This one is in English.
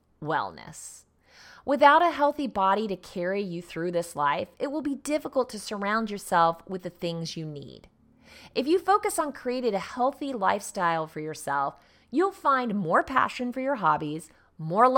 Wellness. Without a healthy body to carry you through this life, it will be difficult to surround yourself with the things you need. If you focus on creating a healthy lifestyle for yourself, you'll find more passion for your hobbies, more